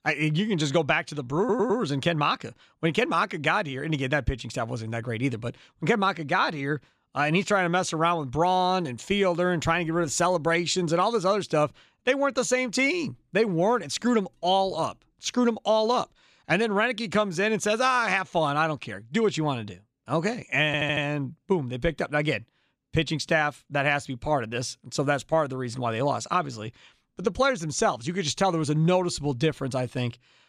I, you can just go back to the Brewers and Ken Maka. When Ken Maka got here, and again, that pitching staff wasn't that great either, but when Ken Maka got here uh, and he's trying to mess around with Braun and Fielder and trying to get rid of the celebrations and all this other stuff, they weren't the same team. They weren't. It screwed them all up. Screwed them all up. And then Renicky comes in and says, "I ah, have fun. I don't care. Do what you want to do. Okay. And boom, they picked up. Now again, pitching staff, that has to be part of this. And so that's part of the reason why they lost, obviously. But the players themselves, you could just tell there was a noticeable difference, I think.